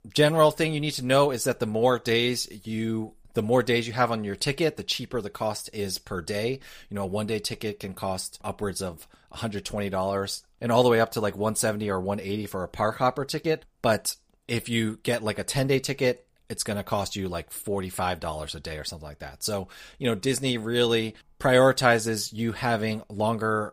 General thing you need to know is that the more days you the more days you have on your ticket, the cheaper the cost is per day. You know, a 1-day ticket can cost upwards of $120 and all the way up to like 170 or 180 for a park hopper ticket, but if you get like a 10-day ticket, it's going to cost you like $45 a day or something like that. So, you know, Disney really prioritizes you having longer